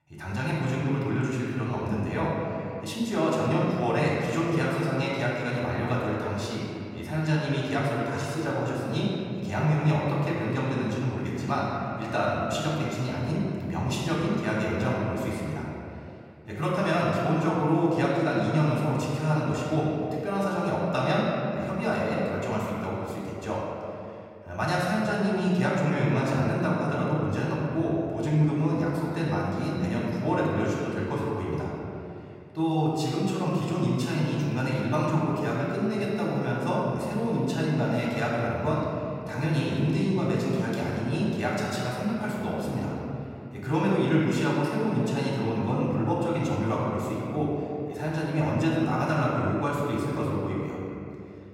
당장의 보증금을 돌려주실 필요는 없는데요. 심지어 작년 9월에 기존 계약서상의 계약기간이 만료가 될 당시 사연자님이 계약서를 다시 쓰자고 하셨으니 계약 내용이 어떻게 변경됐는지는 모르겠지만 일단 묵시적 갱신이 아닌 명시적인 계약의 연장으로 볼수 있습니다. 그렇다면 기본적으로 계약기간 2년은 서로 지켜야 하는 것이고 특별한 사정이 없다면 협의하에 결정할 수 있다고 볼수 있겠죠. 만약 사연자님이 계약 종료에 응하지 않는다고 하더라도 문제는 없고 보증금은 약속된 만기인 내년 9월에 돌려주셔도 될 것으로 보입니다. 또 지금처럼 기존 임차인이 중간에 일방적으로 계약을 끝내겠다고 하면서 새로운 임차인 간에 계약을 하는 건 당연히 임대인과 맺은 계약이 아니니 계약 자체가 성립할 수도 없습니다. 그럼에도 이를 무시하고 새로운 임차인이 들어오는 건 불법적인 점유라고 볼수 있고 사연자님이 언제든 나가달라고 요구할 수도 있을 것으로 보이고요.